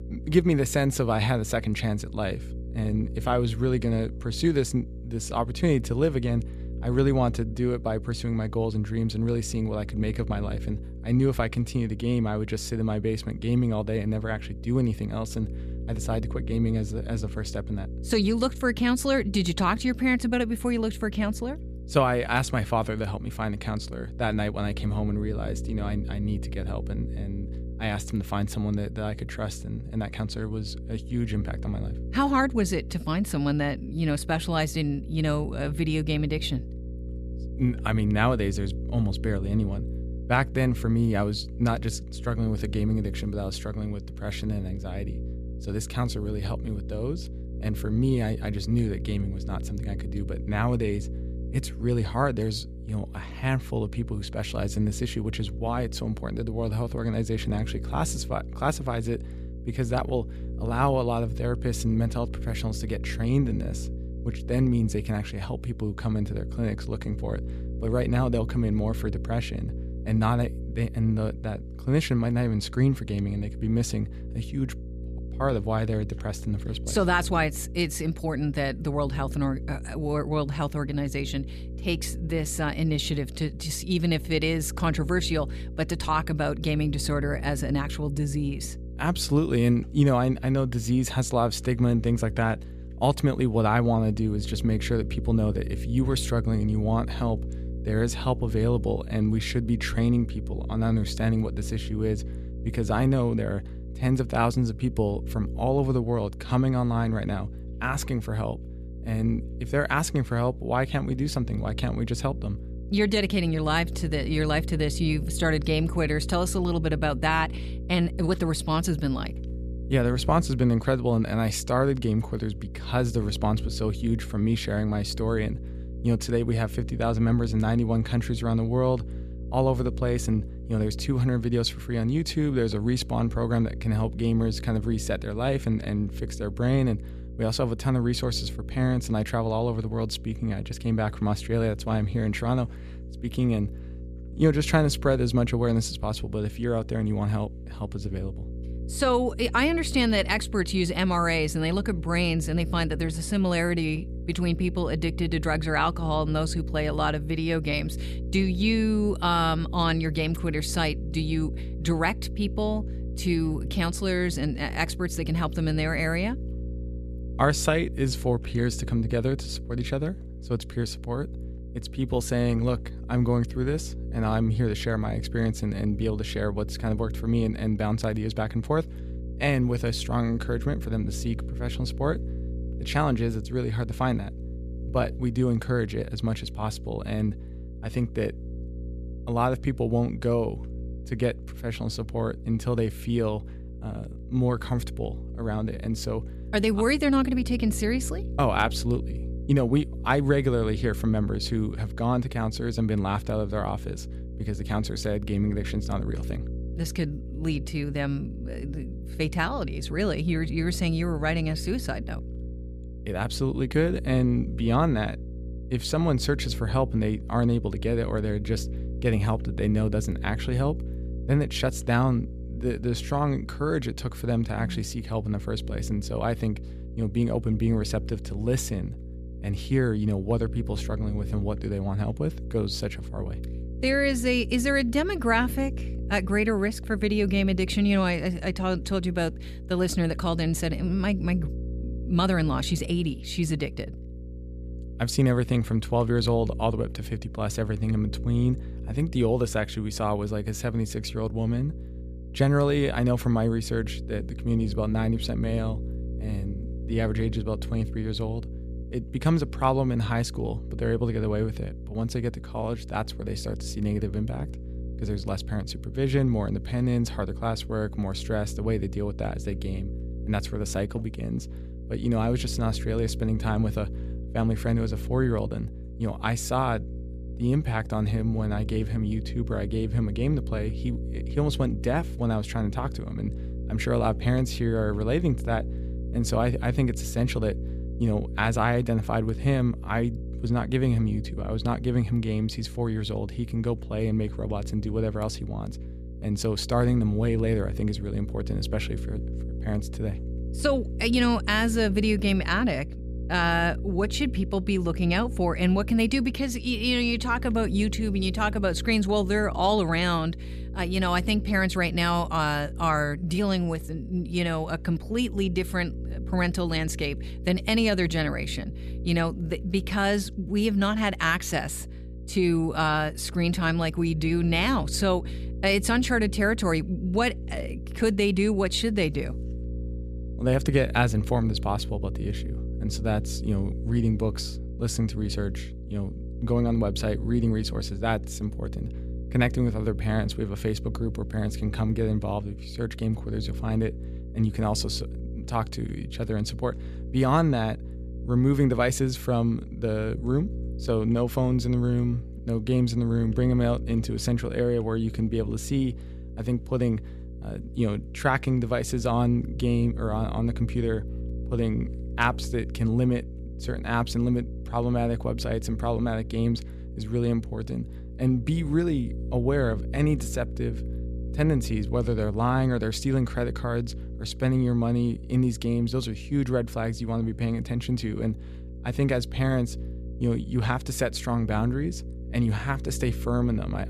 give me the sense of i had a second chance at life and if i was really going to pursue this this opportunity to live again i really want to do it by pursuing my goals and dreams and really seeing what i could make of my life and i knew if i continued the game i would just sit in my basement gaming all day and never actually do anything else and i decided to quit gaming as a, as a first step in that so you looked for a counselor did you talk to your parents about it before you looked for a counselor so i asked my father to help me find a counselor that night when i came home and realized you know i, I need to get help and, and I asked him to find someone that, that I could trust, and, and that counselor was a huge impact on my life. How hard was it to find someone that, you know, specialized in, you know, a video game addiction? I mean, nowadays, there's almost barely anyone. Back then, for me, I was not just struggling with a gaming addiction, but I was struggling with depression and anxiety. So this counselor really helped me with those. And for me, I, I just knew that gaming was not something I could do. But nowadays... It's really hard there's you know a handful of people who specialize in this issue which is why it's so important that the World Health Organization actually classifies it because that will allow a lot of therapists and mental health professionals to get trained in this which then means they can actually help people who come into their clinics looking for it but right now they'll come in more for depression and not a, they and the, that clinician might not even screen for gaming and they could be missing a huge of why they're depressed in the first place so that's why it's it's important that the world health and Org- uh, world health organization takes this uh, initiative to just even if it is controversial but to talk about gaming disorder as an actual disease absolutely and you know i, I know disease has a lot of stigma and things like that ultimately what i want to do is just make sure that people know that if you were struggling and you want help there is help available and we should be training people on understanding what this issue is because i know there are Tens of thousands of people from all over the world coming online right now, asking for help. And if they're asking for help, why can't we do something? Why can't we just help them? You're dedicating your life to the your life to this. You've started Game Quitters. Tell us a little bit about that and what the response has been like. Yeah, the response has been incredible. And, and I started Game Quitters because the response was so huge from me sharing my story. And you know, today we have fifty thousand members in ninety one countries around the world. All over the place, and you know, there's 200 videos for free on YouTube. There's a respawn program that can help gamers kind of reset their life and, and fix their brain. And we also have a ton of resources for parents. And I travel all over the world speaking. I just came back from Australia, that's why I'm here in Toronto, speaking, and you know, just trying to spread as much awareness as possible. But if you're out there and you want help, help is available. So I understand that experts use MRAs and they look at brains and they find that there's a similarity between people addicted to drugs or alcohol and those who play a lot of video games. Do you, um, on your Game Twitter site, do you direct people to counselors and experts that can help them in their area? Our site is for peers to come together to support each other. So it's peer support. It's people saying, look, I'm going through this and I'm here to share my experience and, and be able to share what's kind of worked for me and, and bounce ideas back and forth. And with a strong encouragement for them to seek professional support. The challenge is it's really hard to find that, but we do encourage it as much as possible. And I think that a lot of people won't go to get professional support until they feel uh, more comfortable around it. And so, are they worried I, they're not going to be taken seriously? Oh, absolutely. You know, we I regularly hear from members who have gone to counselors and been laughed out of their office because the counselor said gaming addiction's not a real thing. This could lead to them uh, fatalities. Really, you were, you were saying you were writing a suicide note. It absolutely could, and beyond that, if someone searches for help and they aren't able to get it, or they're just getting help that they know doesn't actually help, then it shuts down the the strong courage it took for them to actually mm-hmm. seek help in the first place. And so I think you know, being open, being receptive to listen and hear, you know, what are people struggling with, and what do they want help with, goes such a far way. There is a is there a demographic at greater risk for video game addiction? You know, I, I told, told you about the listener that called in and said my my. Mother in law, she's 80. She's addicted. I've seen everything from 12 years old all the way up to 50 plus, everything in between. I think the oldest actually we saw was like a 76 year old woman. Generally, I know from my research that the community is about 90% male and the average age is about 23 years old. It becomes a problem in high school, but they're able to get away with it. But once they get to college, that's where they start to see negative impact because there's less parent supervision, more independence, harder classwork, more stress. The way they deal with that is they game, and that's where the cycle begins. But you know, I was just in Australia spending time with a family friend who was a four-year-old, and you know I saw the impact on him when I gave him YouTube or I gave him a game to play. He, he almost went deaf when I was trying to talk to him. and I'm sure a lot of parents here are relating to that. and so I, I think it's essential that you know, as I identified with him, I was not giving him YouTube. I was not giving him games. he's four years old. He can go play and make robots and do whatever else he wants. And so starting them way later, I think is really important, especially for, for parents today. So, you know, as a video game addict, uh, what should people be looking out for and what can they do? Because, you know, you talk about YouTube and you talk about screens. Well, they're all around. Uh, you know, I think parents right now uh, are dealing with, you know, a completely different parental landscape than any other generation, you know, th- because we have not had access to uh, screen time like we do now. So it's uncharted territory. What could they do? What should they do? Well, they have to get as informed as possible about the issue. And so that's, you know, reading books, listening to research, you know, going on the website, reading resources. That's important. Connecting with other parents. We have a Facebook group where parents can come get involved. If you search Game Quarters, you'll find it. And you can also talk to each other and support. Beyond that, removing devices from the room. So no phones in the room, no games in the room, bring them out into a central area where you can be able to see. I think putting. Uh, you know tracking devices on game or on, on the computer putting apps that can limit certain apps and limit problematic websites and problematic games is really important and be really aware of any deceptive tendencies whether they're lying or they're stealing credit cards or spending your money in these games those are huge red flags you want to be paying attention to and i think as parents you know you have to set strong boundaries and you have to stay firm in them. I,